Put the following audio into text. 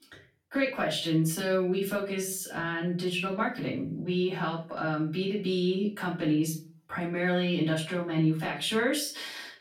great question so we focus on digital marketing we help um, b2b companies primarily industrial manufacturers